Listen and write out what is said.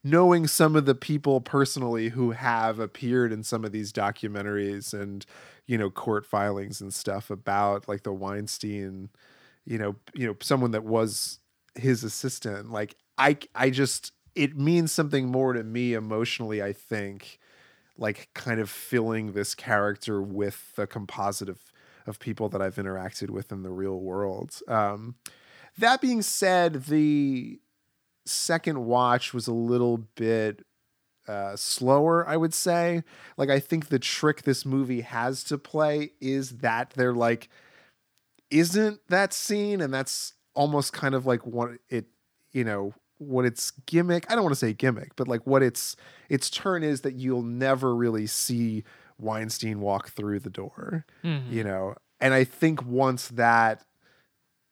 knowing some of the people personally who have appeared in some of these documentaries and you know court filings and stuff about like the Weinstein, you know, you know someone that was his assistant. Like I, I just it means something more to me emotionally. I think like kind of filling this character with the composite of, of people that I've interacted with in the real world. Um that being said, the second watch was a little bit uh slower, I would say. Like I think the trick this movie has to play is that they're like isn't that scene and that's almost kind of like what it, you know, what it's gimmick I don't want to say gimmick, but like what it's its turn is that you'll never really see Weinstein walk through the door. Mm-hmm. You know? And I think once that